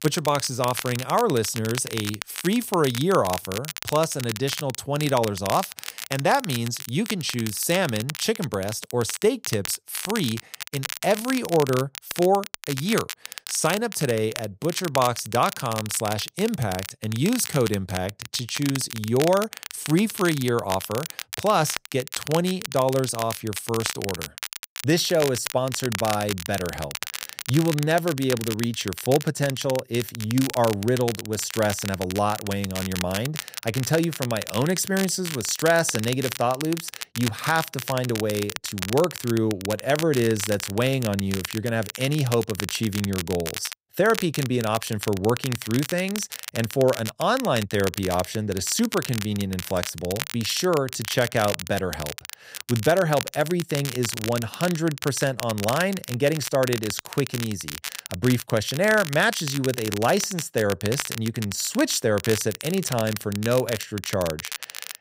ButcherBox is offering our listeners a free for a year offer plus an additional twenty dollars off, and that means you can choose salmon, chicken breast, or steak tips free in every order for a year sign up today at butcherbox.com/impact and use code IMPACT to choose your free for a year offer plus get $20 off your first order this show is sponsored by BetterHelp. You will never be able to reach your full potential if you are riddled with stress and have a lot weighing on your mind. I can tell you from my own experiences with stress and negative thought loops, you have to find a way to work through whatever it is that's weighing on you if you're gonna have any hope of achieving your goals. Therapy can be an option for working through things, and for an online therapy option that is super convenient and flexible, be sure to check out BetterHelp. With BetterHelp, everything is 100% online, and getting started is quick and easy. A brief questionnaire matches you with a licensed therapist, and you can switch therapists at any time for no extra charge